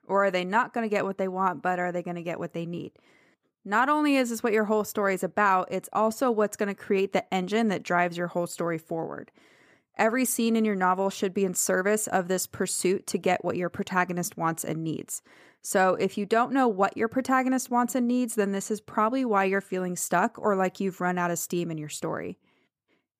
Or are they not going to get what they want, but are they going to get what they need? Not only is this what your whole story is about, it's also what's going to create the engine that drives your whole story forward. Every scene in your novel should be in service of this pursuit to get what your protagonist wants and needs. So, if you don't know what your protagonist wants and needs, then this is probably why you're feeling stuck or like you've run out of steam in your story.